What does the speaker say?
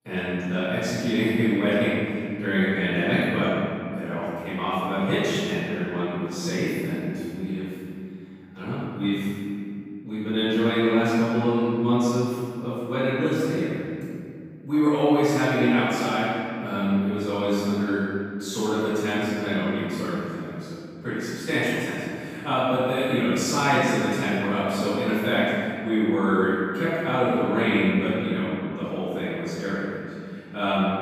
and uh, executing a wedding during a pandemic but it all came off without a hitch and everyone was safe and we've i don't know we've we've been enjoying the last couple of months of, of wedded bliss together we were always having it outside um, it was always under sort of a tent i don't mean sort of a tent it was a pretty substantial tent uh, but the you know the sides of the tent were up so in effect we were Kept out of the rain, but you know, the whole thing was aerated. Um,